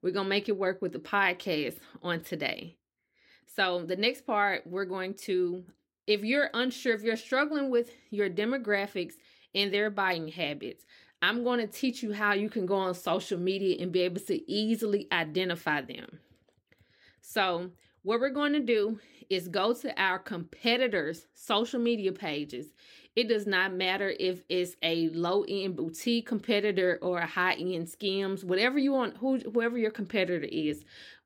we're gonna make it work with the podcast on today. So, the next part, we're going to, if you're unsure, if you're struggling with your demographics and their buying habits, I'm going to teach you how you can go on social media and be able to easily identify them. So, what we're going to do is go to our competitors' social media pages. It does not matter if it's a low-end boutique competitor or a high-end Skims, whatever you want, whoever your competitor is,